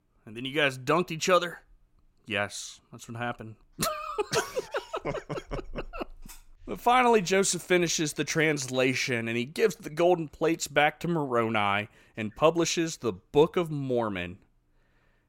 and then you guys dunked each other? Yes, that's what happened. but finally, Joseph finishes the translation and he gives the golden plates back to Moroni and publishes the Book of Mormon.